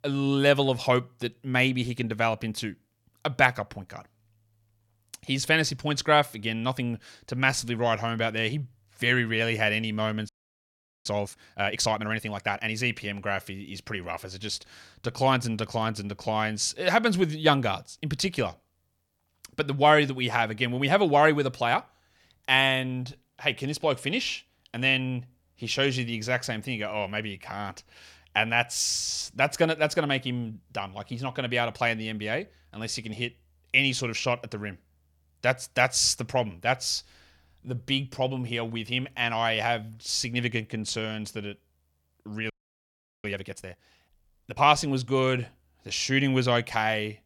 a level of hope that maybe he can develop into a backup point guard. His fantasy points graph again, nothing to massively write home about there. He very rarely had any moments of uh, excitement or anything like that, and his EPM graph is pretty rough. As it just declines and declines and declines. It happens with young guards in particular. But the worry that we have again, when we have a worry with a player, and hey, can this bloke finish? And then he shows you the exact same thing. You go, oh, maybe he can't, and that's that's gonna that's gonna make him dumb. Like he's not gonna be able to play in the NBA unless he can hit any sort of shot at the rim. That's that's the problem. That's. The big problem here with him, and I have significant concerns that it really ever gets there. The passing was good, the shooting was okay